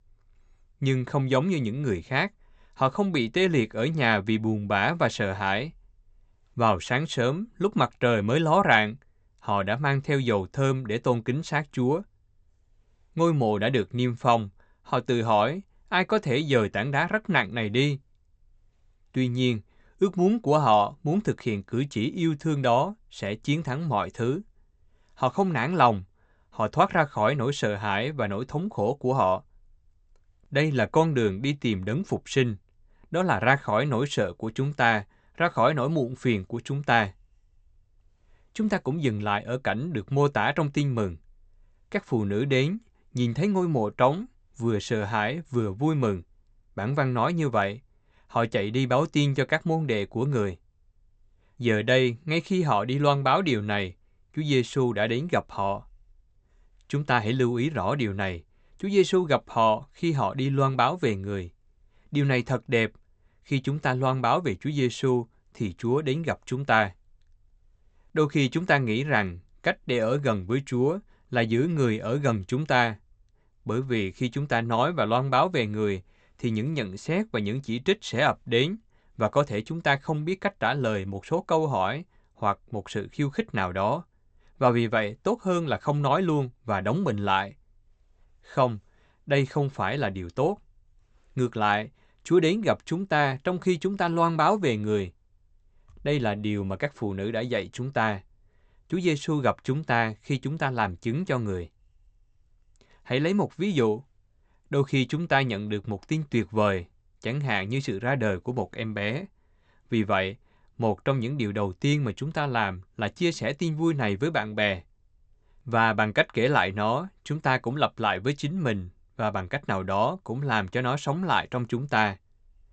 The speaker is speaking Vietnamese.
nhưng không giống như những người khác, họ không bị tê liệt ở nhà vì buồn bã và sợ hãi. Vào sáng sớm, lúc mặt trời mới ló rạng, họ đã mang theo dầu thơm để tôn kính xác Chúa. Ngôi mộ đã được niêm phong, họ tự hỏi, ai có thể dời tảng đá rất nặng này đi? Tuy nhiên, ước muốn của họ muốn thực hiện cử chỉ yêu thương đó sẽ chiến thắng mọi thứ. Họ không nản lòng, Họ thoát ra khỏi nỗi sợ hãi và nỗi thống khổ của họ. Đây là con đường đi tìm đấng phục sinh, đó là ra khỏi nỗi sợ của chúng ta, ra khỏi nỗi muộn phiền của chúng ta. Chúng ta cũng dừng lại ở cảnh được mô tả trong Tin Mừng. Các phụ nữ đến, nhìn thấy ngôi mộ trống, vừa sợ hãi vừa vui mừng. Bản văn nói như vậy, họ chạy đi báo tin cho các môn đệ của người. Giờ đây, ngay khi họ đi loan báo điều này, Chúa Giêsu đã đến gặp họ. Chúng ta hãy lưu ý rõ điều này, Chúa Giêsu gặp họ khi họ đi loan báo về người. Điều này thật đẹp, khi chúng ta loan báo về Chúa Giêsu thì Chúa đến gặp chúng ta. Đôi khi chúng ta nghĩ rằng cách để ở gần với Chúa là giữ người ở gần chúng ta, bởi vì khi chúng ta nói và loan báo về người thì những nhận xét và những chỉ trích sẽ ập đến và có thể chúng ta không biết cách trả lời một số câu hỏi hoặc một sự khiêu khích nào đó và vì vậy tốt hơn là không nói luôn và đóng mình lại. Không, đây không phải là điều tốt. Ngược lại, Chúa đến gặp chúng ta trong khi chúng ta loan báo về người. Đây là điều mà các phụ nữ đã dạy chúng ta. Chúa Giêsu gặp chúng ta khi chúng ta làm chứng cho người. Hãy lấy một ví dụ. Đôi khi chúng ta nhận được một tin tuyệt vời, chẳng hạn như sự ra đời của một em bé. Vì vậy, một trong những điều đầu tiên mà chúng ta làm là chia sẻ tin vui này với bạn bè. Và bằng cách kể lại nó, chúng ta cũng lặp lại với chính mình và bằng cách nào đó cũng làm cho nó sống lại trong chúng ta.